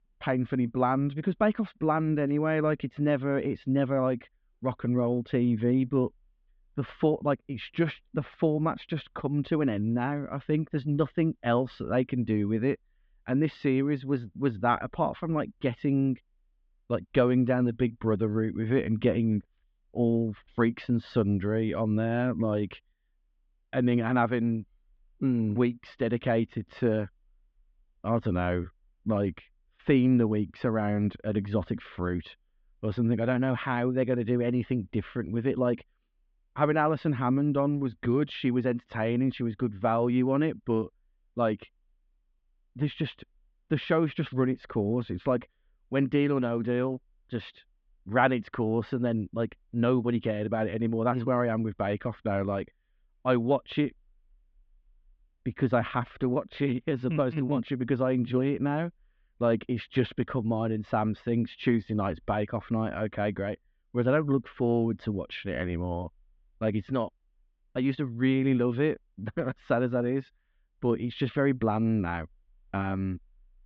painfully bland because Bake Off's bland anyway. Like it's never, it's never like rock and roll TV, but the for like it's just the format's just come to an end now, I think. There's nothing else that they can do with it. And this series was was that apart from like getting like going down the big brother route with it and getting all freaks and sundry on there like ending and having mm, weeks dedicated to i don't know like theme the weeks around an exotic fruit or something i don't know how they're going to do anything different with it like having Alison Hammond on was good she was entertaining she was good value on it but like this just the show's just run its course it's like when deal or no deal just ran its course and then like nobody cared about it anymore that is where i am with bake off now like i watch it because i have to watch it as opposed to watch it because i enjoy it now like it's just become mine and sam's things. tuesday nights bake off night okay great whereas i don't look forward to watching it anymore like it's not i used to really love it sad as that is but it's just very bland now um